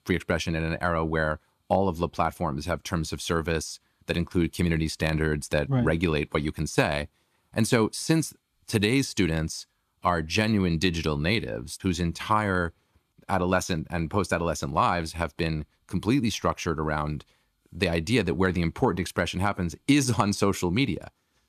free expression in an era where all of the platforms have terms of service that include community standards that right. regulate what you can say. And so, since today's students are genuine digital natives whose entire adolescent and post adolescent lives have been completely structured around. The idea that where the important expression happens is on social media.